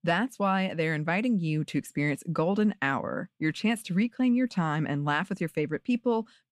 That's why they're inviting you to experience Golden Hour, your chance to reclaim your time and laugh with your favorite people,